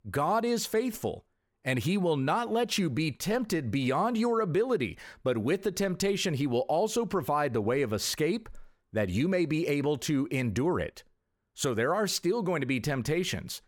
god is faithful and he will not let you be tempted beyond your ability. But with the temptation, he will also provide the way of escape that you may be able to endure it. So there are still going to be temptations.